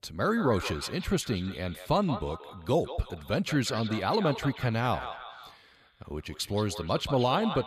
Mary Roche's interesting and fun book, Gulp! Adventures on the Alimentary Canal. Which explores the much maligned but